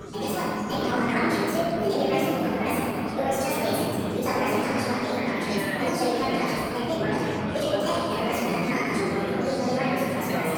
And guess what? Now you can call them on your auto insurance too with the Name Your Price tool from Progressive. It works just the way it sounds. You tell Progressive how much you want to pay for car insurance, and they'll show you coverage options that fit your budget. Get your quote today at progressive.com to join the over 28 million drivers who trust